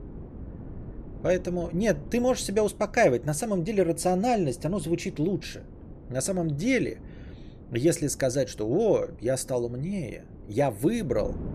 Поэтому... Нет, ты можешь себя успокаивать. На самом деле рациональность, оно звучит лучше. На самом деле, если сказать, что, о, я стал умнее. Я выбрал